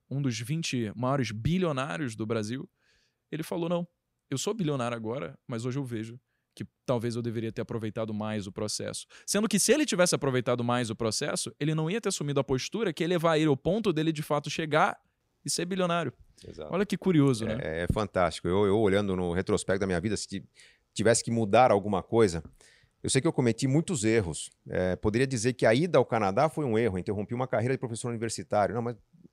um dos 20 maiores bilionários do Brasil, ele falou: Não, eu sou bilionário agora, mas hoje eu vejo que talvez eu deveria ter aproveitado mais o processo. sendo que se ele tivesse aproveitado mais o processo, ele não ia ter assumido a postura que ele vai ir ao ponto dele de fato chegar e ser bilionário. Exato. Olha que curioso, é, né? É fantástico. Eu, eu, olhando no retrospecto da minha vida, se tivesse que mudar alguma coisa. Eu sei que eu cometi muitos erros. É, poderia dizer que a ida ao Canadá foi um erro, interrompi uma carreira de professor universitário. Não, mas